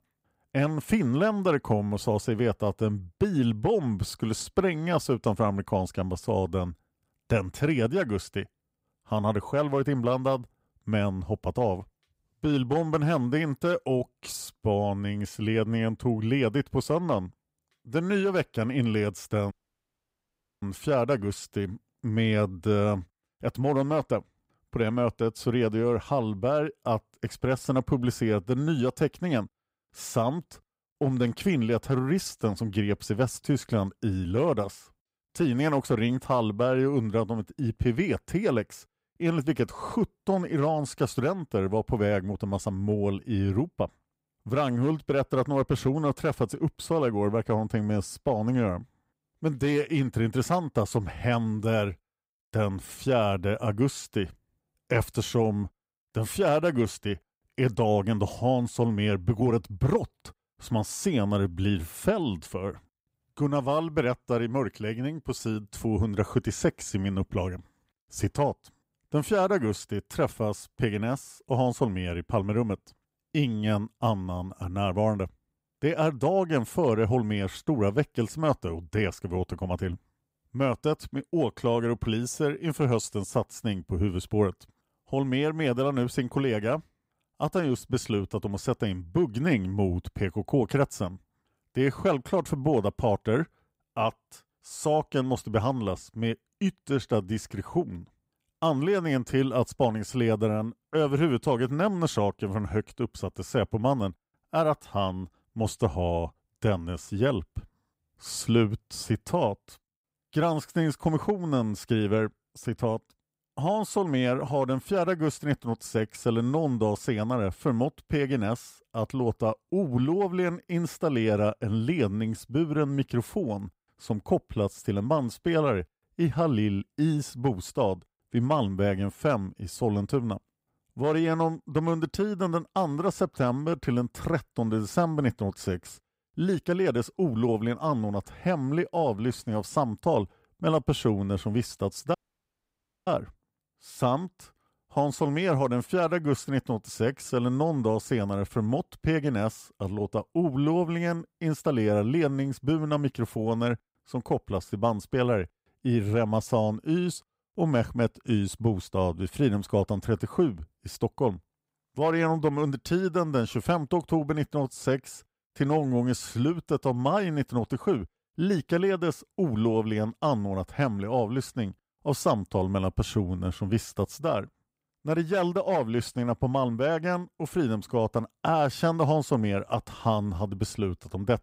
En finländare kom och sa sig veta att en bilbomb skulle sprängas utanför amerikanska ambassaden den 3 augusti. Han hade själv varit inblandad. Men hoppat av. Bilbomben hände inte och spaningsledningen tog ledigt på söndagen. Den nya veckan inleds den 4 augusti med ett morgonmöte. På det mötet så redogör Hallberg att Expressen har publicerat den nya teckningen samt om den kvinnliga terroristen som greps i Västtyskland i lördags. Tidningen har också ringt Hallberg och undrat om ett IPV telex enligt vilket 17 iranska studenter var på väg mot en massa mål i Europa. Wranghult berättar att några personer har träffats i Uppsala igår, verkar ha någonting med spaning att göra. Men det är inte det intressanta som händer den 4 augusti eftersom den 4 augusti är dagen då Hans mer begår ett brott som han senare blir fälld för. Gunnar Wall berättar i mörkläggning på sid 276 i min upplagan. Citat den 4 augusti träffas PG och Hans Holmer i Palmerummet. Ingen annan är närvarande. Det är dagen före Holmers stora veckelsmöte och det ska vi återkomma till. Mötet med åklagare och poliser inför höstens satsning på huvudspåret. Holmer meddelar nu sin kollega att han just beslutat om att de måste sätta in buggning mot PKK-kretsen. Det är självklart för båda parter att saken måste behandlas med yttersta diskretion Anledningen till att spaningsledaren överhuvudtaget nämner saken från högt uppsatte säpomannen är att han måste ha dennes hjälp. Slut citat. Granskningskommissionen skriver citat Hans Holmér har den 4 augusti 1986 eller någon dag senare förmått PGNS att låta olovligen installera en ledningsburen mikrofon som kopplats till en bandspelare i Halil Is bostad vid Malmvägen 5 i Sollentuna varigenom de under tiden den 2 september till den 13 december 1986 likaledes olovligen anordnat hemlig avlyssning av samtal mellan personer som vistats där samt Hans Holmer har den 4 augusti 1986 eller någon dag senare förmått PGNS att låta olovligen installera ledningsburna mikrofoner som kopplas till bandspelare i remazan Ys och Mehmet Ys bostad vid Fridhemsgatan 37 i Stockholm. Varigenom de under tiden den 25 oktober 1986 till någon gång i slutet av maj 1987 likaledes olovligen anordnat hemlig avlyssning av samtal mellan personer som vistats där. När det gällde avlyssningarna på Malmvägen och Fridhemsgatan erkände han som mer att han hade beslutat om